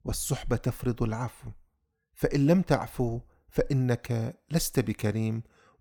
والصحبة تفرض العفو فإن لم تعفو فإنك لست بكريم